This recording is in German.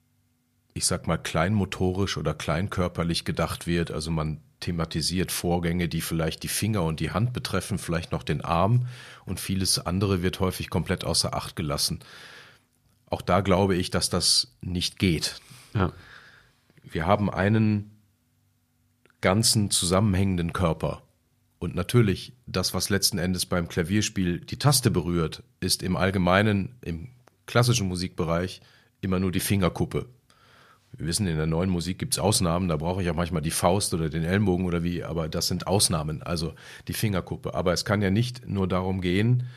ich sag mal, kleinmotorisch oder kleinkörperlich gedacht wird. Also man thematisiert Vorgänge, die vielleicht die Finger und die Hand betreffen, vielleicht noch den Arm und vieles andere wird häufig komplett außer Acht gelassen. Auch da glaube ich, dass das nicht geht. Ja. Wir haben einen, Ganzen zusammenhängenden Körper. Und natürlich, das, was letzten Endes beim Klavierspiel die Taste berührt, ist im Allgemeinen, im klassischen Musikbereich, immer nur die Fingerkuppe. Wir wissen, in der neuen Musik gibt es Ausnahmen, da brauche ich ja manchmal die Faust oder den Ellbogen oder wie, aber das sind Ausnahmen, also die Fingerkuppe. Aber es kann ja nicht nur darum gehen,